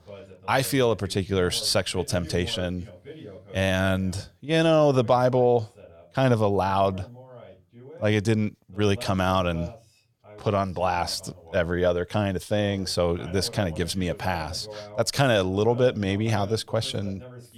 I feel a particular sexual temptation. And, you know, the Bible kind of allowed, like, it didn't really come out and Put on blast every other kind of thing, so this kind of gives me a pass. That's kind of a little bit maybe how this question